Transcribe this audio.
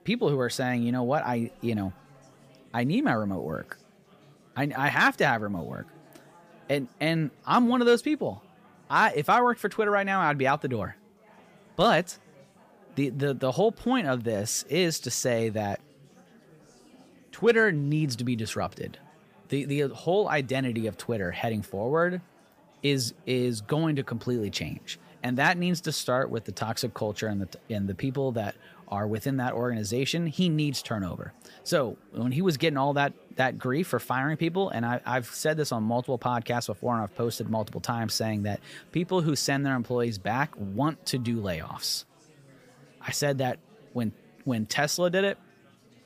people who are saying, you know what, I you know, I need my remote work, I, I have to have remote work, and, and I'm one of those people. I, if I worked for Twitter right now, I'd be out the door. But the, the, the whole point of this is to say that Twitter needs to be disrupted. The the whole identity of Twitter heading forward is is going to completely change. And that needs to start with the toxic culture and the, and the people that are within that organization. He needs turnover. So, when he was getting all that, that grief for firing people, and I, I've said this on multiple podcasts before, and I've posted multiple times saying that people who send their employees back want to do layoffs. I said that when, when Tesla did it,